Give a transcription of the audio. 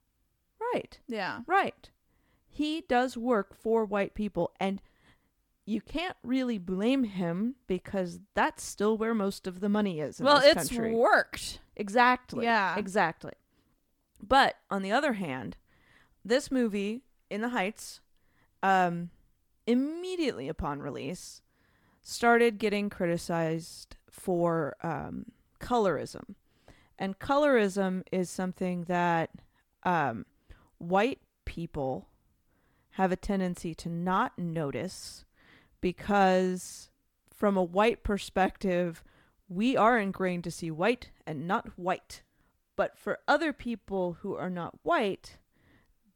Right. Yeah. Right. He does work for white people, and you can't really blame him because that's still where most of the money is. Well, it's worked. Exactly. Yeah. Exactly. But on the other hand, this movie, In the Heights, um, immediately upon release, started getting criticized for um, colorism. And colorism is something that. White people have a tendency to not notice because, from a white perspective, we are ingrained to see white and not white. But for other people who are not white,